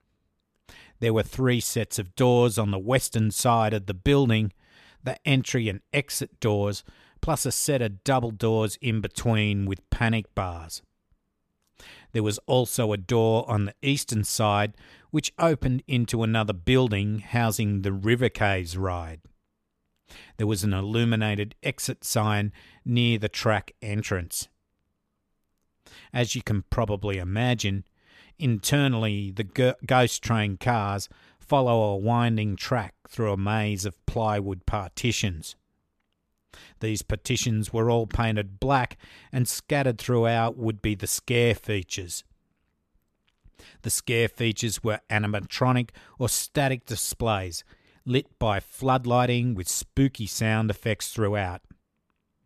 There were three sets of doors on the western side of the building the entry and exit doors, plus a set of double doors in between with panic bars. There was also a door on the eastern side which opened into another building housing the River Caves ride. There was an illuminated exit sign near the track entrance. As you can probably imagine, internally the ghost train cars follow a winding track through a maze of plywood partitions. These partitions were all painted black and scattered throughout would be the scare features. The scare features were animatronic or static displays lit by floodlighting with spooky sound effects throughout.